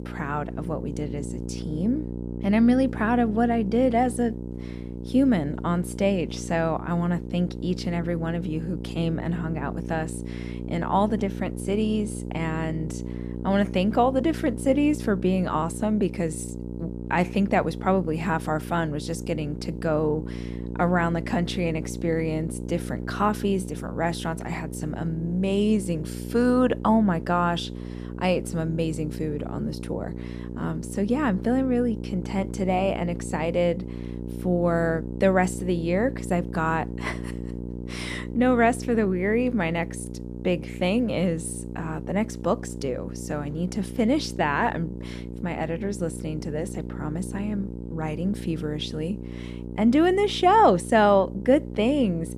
proud of what we did as a team, and I'm really proud of what I did as a human on stage. So I want to thank each and every one of you who came and hung out with us in all the different cities and I want to thank all the different cities for being awesome because I think that was probably half our fun was just getting to go Around the country and experience different coffees, different restaurants. I had some amazing food. Oh my gosh, I ate some amazing food on this tour. Um, so yeah, I'm feeling really content today and excited for the rest of the year because I've got no rest for the weary. My next big thing is uh, the next books due, so I need to finish that. And if my editor's listening to this, I promise I am writing feverishly and doing this show. So, good things.